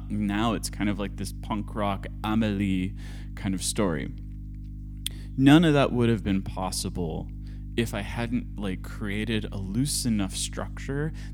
now it's kind of like this punk rock amelie kind of story none of that would have been possible if I hadn't like created a loose enough structure